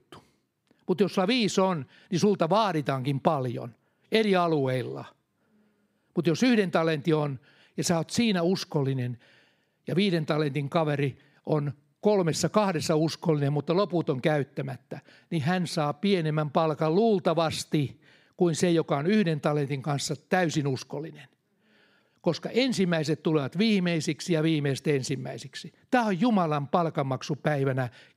Mutta jos sinulla viisi on, niin sulta vaaditaankin paljon eri alueilla. Mutta jos yhden talentin on, ja saat oot siinä uskollinen, ja viiden talentin kaveri on kolmessa kahdessa uskollinen, mutta loput on käyttämättä, niin hän saa pienemmän palkan luultavasti kuin se, joka on yhden talentin kanssa täysin uskollinen. Koska ensimmäiset tulevat viimeisiksi ja viimeiset ensimmäisiksi. Tämä on Jumalan palkamaksupäivänä